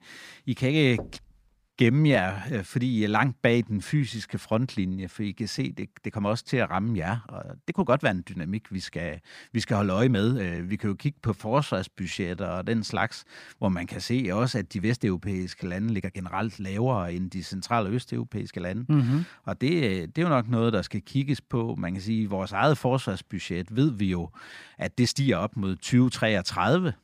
I kan ikke gemme jer, fordi I er langt bag den fysiske frontlinje, for I kan se, at det, det kommer også til at ramme jer. Og det kunne godt være en dynamik, vi skal vi skal holde øje med. Vi kan jo kigge på forsvarsbudgetter og den slags, hvor man kan se, også, at de vesteuropæiske lande ligger generelt lavere end de centrale og østeuropæiske lande. Mm-hmm. Og det, det er jo nok noget, der skal kigges på. Man kan sige, at vores eget forsvarsbudget ved vi jo, at det stiger op mod 2033.